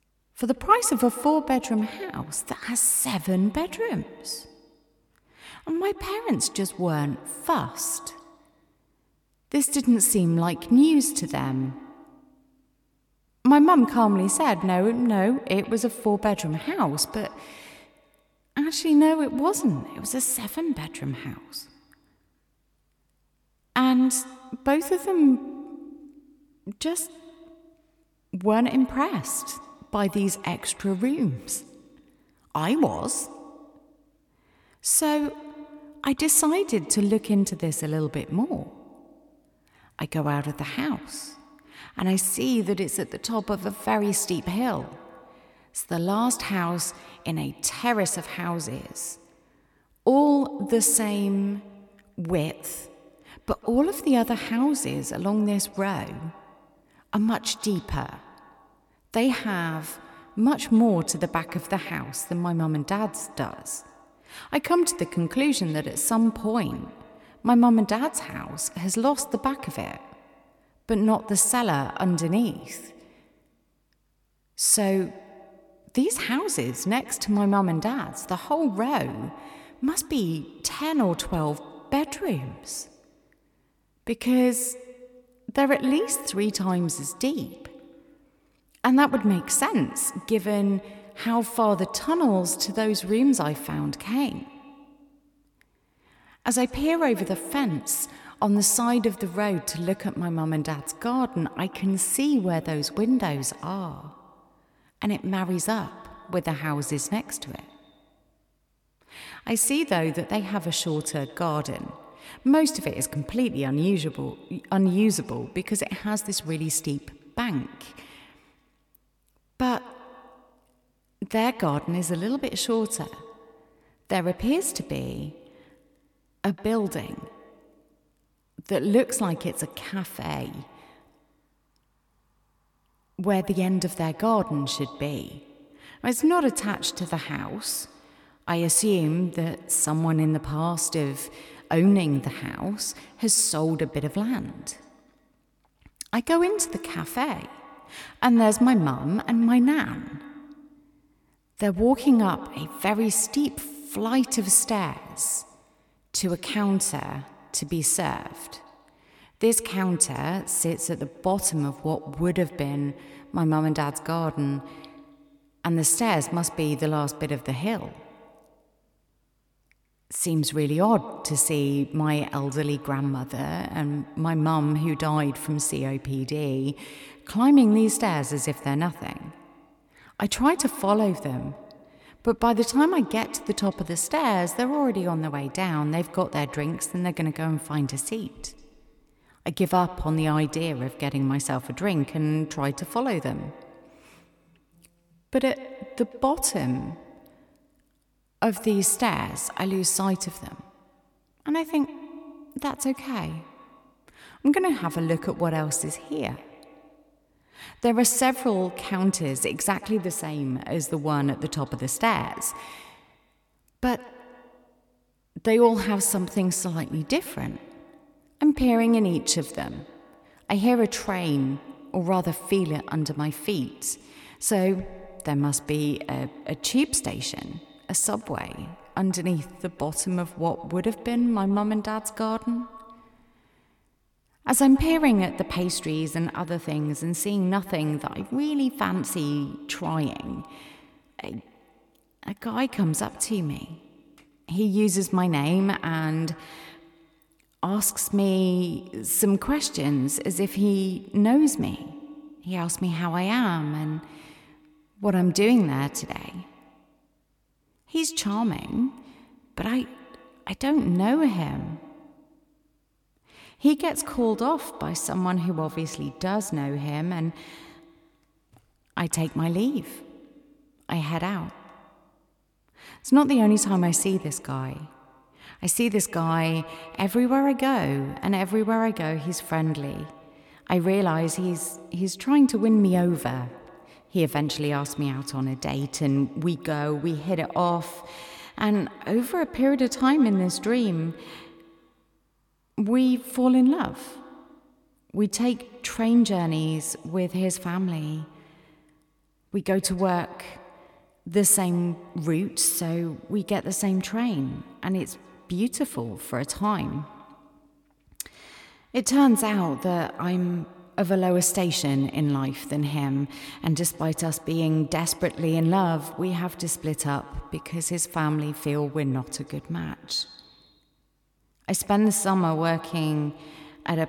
for the price of a four bedroom house that has seven bedrooms and my parents just weren't fussed this didn't seem like news to them my mum calmly said, No, no, it was a four bedroom house, but actually, no, it wasn't. It was a seven bedroom house. And both of them just weren't impressed by these extra rooms. I was. So I decided to look into this a little bit more. I go out of the house. And I see that it's at the top of a very steep hill. It's the last house in a terrace of houses, all the same width. But all of the other houses along this row are much deeper. They have much more to the back of the house than my mum and dad's does. I come to the conclusion that at some point, my mum and dad's house has lost the back of it. But not the cellar underneath. So these houses next to my mum and dad's, the whole row, must be 10 or 12 bedrooms because they're at least three times as deep. And that would make sense given how far the tunnels to those rooms I found came. As I peer over the fence on the side of the road to look at my mum and dad's garden, I can see where those windows are. And it marries up with the houses next to it. I see, though, that they have a shorter garden. Most of it is completely unusable, unusable because it has this really steep bank. But their garden is a little bit shorter. There appears to be. A building that looks like it's a cafe where the end of their garden should be. It's not attached to the house. I assume that someone in the past of owning the house has sold a bit of land. I go into the cafe and there's my mum and my nan. They're walking up a very steep flight of stairs. To a counter to be served. This counter sits at the bottom of what would have been my mum and dad's garden, and the stairs must be the last bit of the hill. Seems really odd to see my elderly grandmother and my mum, who died from COPD, climbing these stairs as if they're nothing. I try to follow them. But by the time I get to the top of the stairs, they're already on their way down. They've got their drinks and they're going to go and find a seat. I give up on the idea of getting myself a drink and try to follow them. But at the bottom of these stairs, I lose sight of them. And I think, that's okay. I'm going to have a look at what else is here. There are several counters exactly the same as the one at the top of the stairs, but they all have something slightly different. I'm peering in each of them. I hear a train, or rather, feel it under my feet. So there must be a, a tube station, a subway, underneath the bottom of what would have been my mum and dad's garden. As I'm peering at the pastries and other things and seeing nothing that I really fancy trying, a, a guy comes up to me. He uses my name and asks me some questions as if he knows me. He asks me how I am and what I'm doing there today. He's charming, but I, I don't know him he gets called off by someone who obviously does know him and i take my leave i head out it's not the only time i see this guy i see this guy everywhere i go and everywhere i go he's friendly i realize he's he's trying to win me over he eventually asks me out on a date and we go we hit it off and over a period of time in this dream we fall in love. We take train journeys with his family. We go to work the same route, so we get the same train, and it's beautiful for a time. It turns out that I'm of a lower station in life than him, and despite us being desperately in love, we have to split up because his family feel we're not a good match. I spend the summer working at a